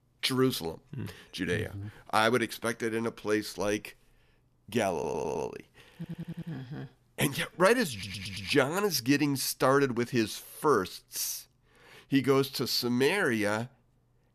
Jerusalem, mm. Judea. Mm-hmm. I would expect it in a place like Galilee. Mm-hmm. And yet, right as John is getting started with his firsts, he goes to Samaria.